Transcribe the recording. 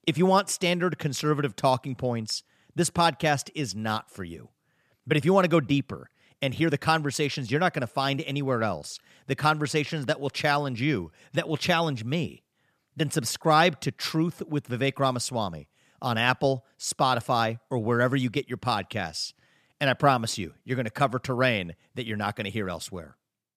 If you want standard conservative talking points, this podcast is not for you. But if you want to go deeper and hear the conversations you're not going to find anywhere else, the conversations that will challenge you, that will challenge me, then subscribe to Truth with Vivek Ramaswamy on Apple, Spotify, or wherever you get your podcasts. And I promise you, you're going to cover terrain that you're not going to hear elsewhere.